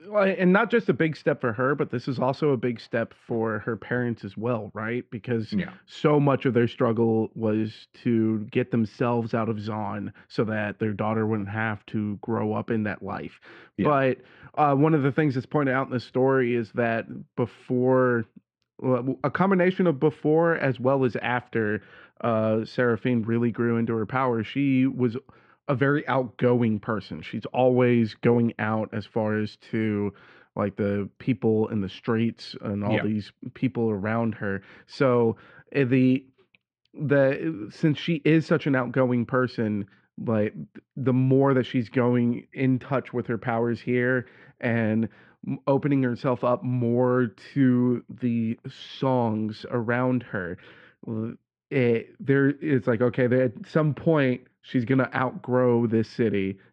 and not just a big step for her but this is also a big step for her parents as well right because yeah. so much of their struggle was to get themselves out of zon so that their daughter wouldn't have to grow up in that life yeah. but uh, one of the things that's pointed out in the story is that before well, a combination of before as well as after uh, seraphine really grew into her power she was a very outgoing person she's always going out as far as to like the people in the streets and all yeah. these people around her so the the since she is such an outgoing person like the more that she's going in touch with her powers here and opening herself up more to the songs around her it, there, it's like okay. there At some point, she's gonna outgrow this city,